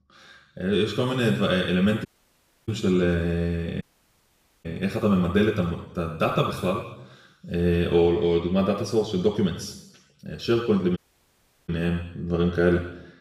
יש כל מיני אלמנטים של איך אתה ממדל את הדאטה בכלל או דוגמת דאטה סורס של דוקימנט שרפוינט למיניהם דברים כאלה.